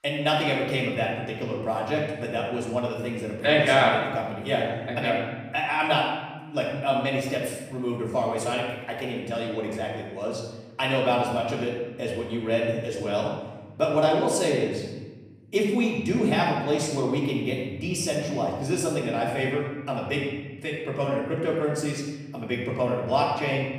and nothing ever came of that particular project. But that was one of the things that apparently somebody at the company. Yeah, yeah I God. mean, I'm not like I'm many steps removed or far away, so I I can't even tell you what exactly it was. I know about as much of it as what you read as well. But what I will say is if we do have a place where we can get decentralized cuz this is something that i favor i'm a big fit proponent of cryptocurrencies i'm a big proponent of blockchain